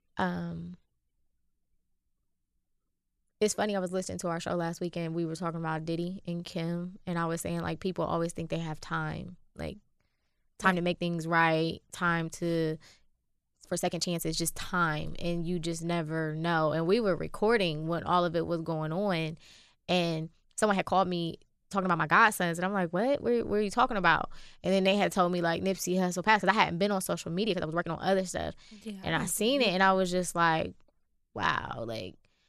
Um, it's funny. I was listening to our show last weekend. We were talking about Diddy and Kim, and I was saying like people always think they have time, like time okay. to make things right, time to for second chances, just time, and you just never know. And we were recording when all of it was going on, and someone had called me talking about my godsons, and I'm like, "What? What are, what are you talking about?" And then they had told me like Nipsey Hustle passed because I hadn't been on social media because I was working on other stuff, yeah. and I seen it, and I was just like wow like